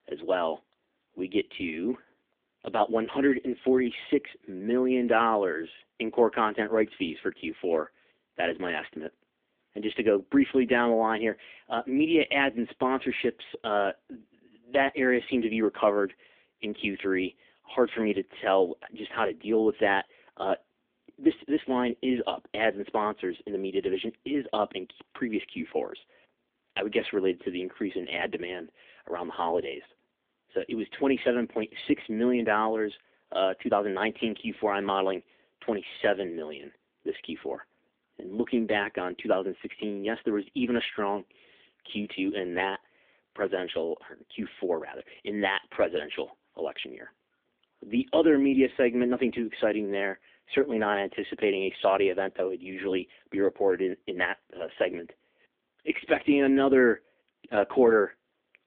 as well. We get to. About $146 million in core content rights fees for Q4. That is my estimate. And just to go briefly down the line here uh, media ads and sponsorships, uh, that area seemed to be recovered in Q3. Hard for me to tell just how to deal with that. Uh, this, this line is up. Ads and sponsors in the media division is up in Q- previous Q4s. I would guess related to the increase in ad demand around the holidays so it was $27.6 million uh, 2019 q4 i am modeling $27 million this q4 and looking back on 2016 yes there was even a strong q2 in that presidential or q4 rather in that presidential election year the other media segment nothing too exciting there certainly not anticipating a saudi event that would usually be reported in, in that uh, segment expecting another uh, quarter